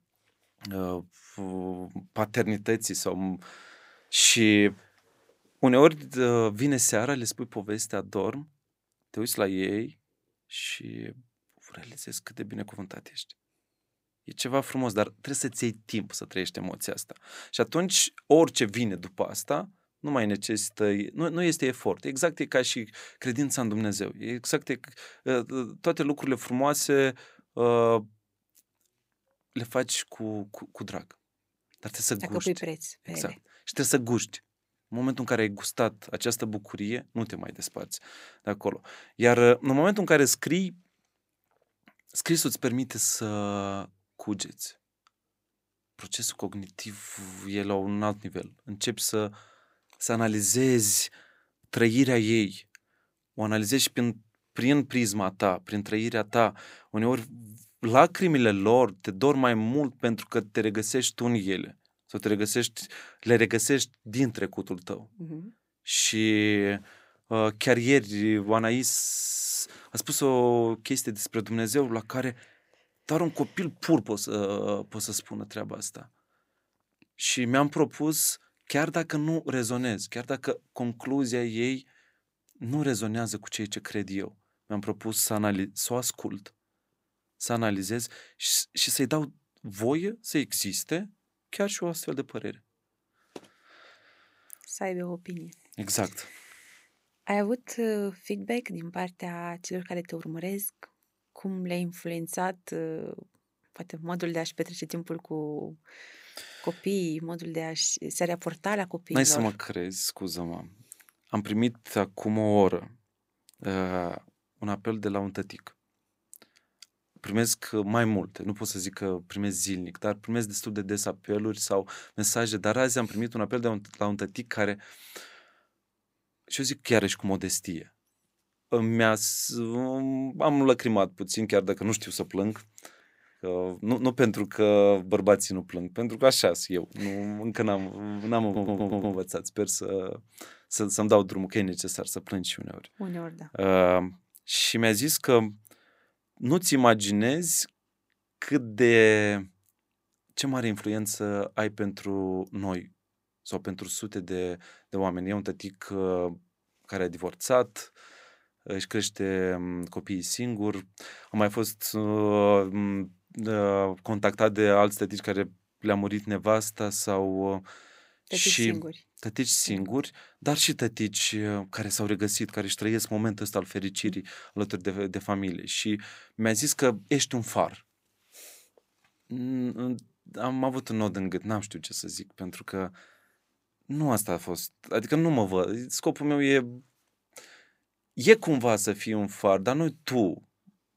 paternității sau, și Uneori vine seara, le spui povestea, dorm, te uiți la ei și. Realizez cât de binecuvântat ești. E ceva frumos, dar trebuie să-ți iei timp să trăiești emoția asta. Și atunci, orice vine după asta, nu mai necesită. Nu, nu este efort. Exact, e ca și credința în Dumnezeu. Exact, e ca, toate lucrurile frumoase le faci cu, cu, cu drag. Dar trebuie să Dacă guști. Pui preț, pe ele. Exact. Și trebuie să guști. În momentul în care ai gustat această bucurie, nu te mai desparți de acolo. Iar în momentul în care scrii, scrisul îți permite să cugeți. Procesul cognitiv e la un alt nivel. Începi să, să analizezi trăirea ei. O analizezi prin, prin prisma ta, prin trăirea ta. Uneori, lacrimile lor te dor mai mult pentru că te regăsești tu în ele. Să te regăsești, le regăsești din trecutul tău. Uh-huh. Și uh, chiar ieri Anais a spus o chestie despre Dumnezeu la care doar un copil pur poate să, să spună treaba asta. Și mi-am propus chiar dacă nu rezonez, chiar dacă concluzia ei nu rezonează cu ceea ce cred eu. Mi-am propus să o să ascult, să analizez și, și să-i dau voie să existe Chiar și o astfel de părere. Să aibă o opinie. Exact. Ai avut feedback din partea celor care te urmăresc, cum le-ai influențat, poate, modul de a-și petrece timpul cu copiii, modul de a-și se reaporta la copii. Hai să mă crezi, scuză mă Am primit acum o oră uh, un apel de la un tătic. Primesc mai multe. Nu pot să zic că primesc zilnic, dar primesc destul de des apeluri sau mesaje, dar azi am primit un apel de la un tătic care și eu zic chiar și cu modestie. Mi-aș Am lăcrimat puțin, chiar dacă nu știu să plâng. Nu, nu pentru că bărbații nu plâng, pentru că așa sunt eu. Nu, încă n-am, n-am învățat. Sper să îmi să, dau drumul, că e necesar să plâng și uneori. Uneori, da. Uh, și mi-a zis că nu-ți imaginezi cât de... ce mare influență ai pentru noi sau pentru sute de, de oameni. E un tătic uh, care a divorțat, își crește copiii singuri, a mai fost uh, uh, contactat de alți tătici care le-a murit nevasta sau... Uh, Tătici și singuri tătici singuri, dar și tătici uh, care s-au regăsit, care își trăiesc momentul ăsta al fericirii alături de, de familie. Și mi-a zis că ești un far. N-n-n-n-n-n-n am avut un nod în gât, n-am știu ce să zic, pentru că nu asta a fost. Adică nu mă văd. Scopul meu e e cumva să fii un far, dar nu tu.